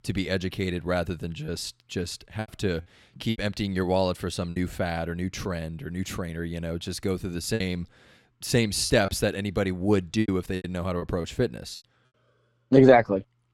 to be educated rather than just just have to keep emptying your wallet for some new fad or new trend or new trainer, you know, just go through the same same steps that anybody would do if they didn't know how to approach fitness. Exactly.